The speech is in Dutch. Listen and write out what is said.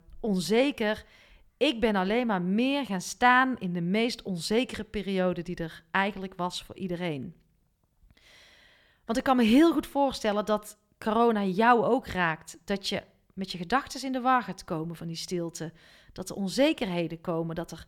uh, onzeker. Ik ben alleen maar meer gaan staan in de meest onzekere periode die er eigenlijk was voor iedereen. Want ik kan me heel goed voorstellen dat corona jou ook raakt. Dat je met je gedachten in de war gaat komen van die stilte. Dat er onzekerheden komen. Dat er